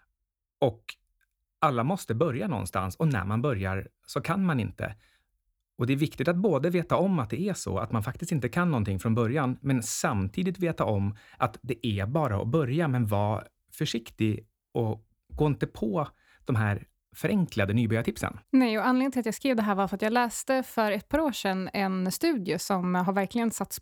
Och alla måste börja någonstans, och när man börjar så kan man inte. Och Det är viktigt att både veta om att det är så, att man faktiskt inte kan någonting från början, men samtidigt veta om att det är bara att börja. Men var försiktig och gå inte på de här förenklade nybörjartipsen? Nej, och anledningen till att jag skrev det här var för att jag läste för ett par år sedan en studie som har verkligen satt